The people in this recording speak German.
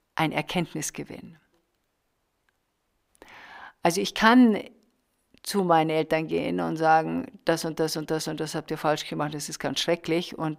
ein Erkenntnisgewinn. Also ich kann zu meinen Eltern gehen und sagen, das und das und das und das habt ihr falsch gemacht, das ist ganz schrecklich und